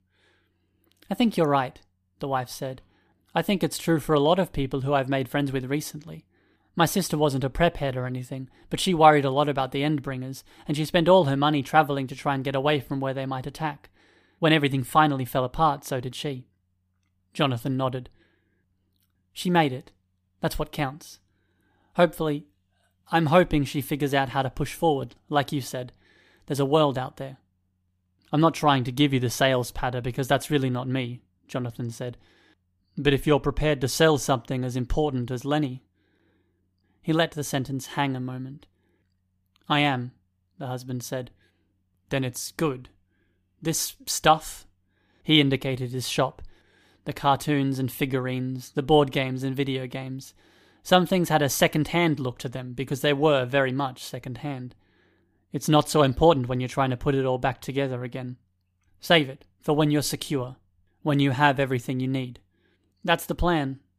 I think you're right, the wife said. I think it's true for a lot of people who I've made friends with recently. My sister wasn't a prep head or anything, but she worried a lot about the Endbringers, and she spent all her money traveling to try and get away from where they might attack. When everything finally fell apart, so did she. Jonathan nodded. She made it. That's what counts. Hopefully, I'm hoping she figures out how to push forward, like you said. There's a world out there. I'm not trying to give you the sales patter because that's really not me, Jonathan said. But if you're prepared to sell something as important as Lenny, he let the sentence hang a moment. I am, the husband said. Then it's good. This stuff, he indicated his shop, the cartoons and figurines, the board games and video games. Some things had a second-hand look to them because they were very much second-hand. It's not so important when you're trying to put it all back together again. Save it for when you're secure, when you have everything you need. That's the plan,